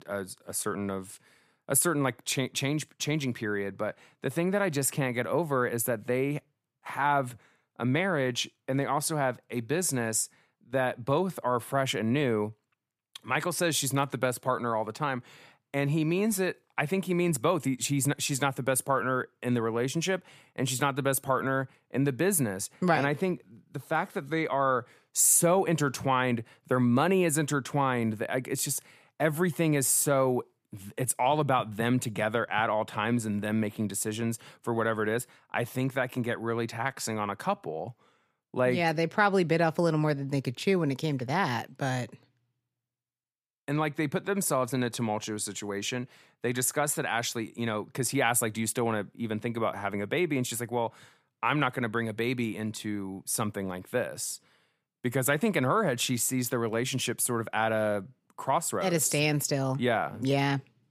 a, a certain of a certain like cha- change changing period but the thing that i just can't get over is that they have a marriage and they also have a business that both are fresh and new, Michael says she's not the best partner all the time, and he means it. I think he means both. He, she's not, she's not the best partner in the relationship, and she's not the best partner in the business. Right. And I think the fact that they are so intertwined, their money is intertwined. It's just everything is so. It's all about them together at all times, and them making decisions for whatever it is. I think that can get really taxing on a couple. Like, yeah, they probably bit off a little more than they could chew when it came to that, but and like they put themselves in a tumultuous situation. They discussed that Ashley, you know, because he asked, like, do you still want to even think about having a baby? And she's like, Well, I'm not gonna bring a baby into something like this. Because I think in her head she sees the relationship sort of at a crossroads. At a standstill. Yeah. Yeah.